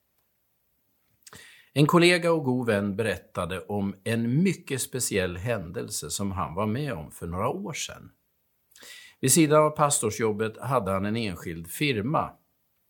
En kollega och god vän berättade om en mycket speciell händelse som han var med om för några år sedan. Vid sidan av pastorsjobbet hade han en enskild firma.